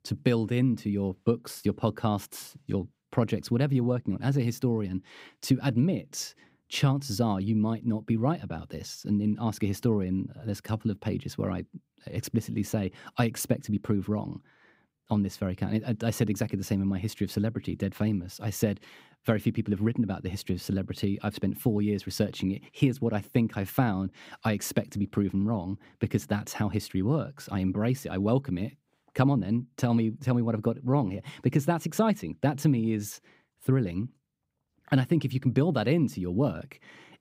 to build into your books, your podcasts, your projects, whatever you're working on, as a historian, to admit chances are you might not be right about this. And in Ask a Historian, there's a couple of pages where I explicitly say, I expect to be proved wrong. On this very account, I said exactly the same in my history of celebrity, dead famous. I said, very few people have written about the history of celebrity. I've spent four years researching it. Here's what I think I have found. I expect to be proven wrong because that's how history works. I embrace it. I welcome it. Come on, then tell me, tell me what I've got wrong here because that's exciting. That to me is thrilling. And I think if you can build that into your work,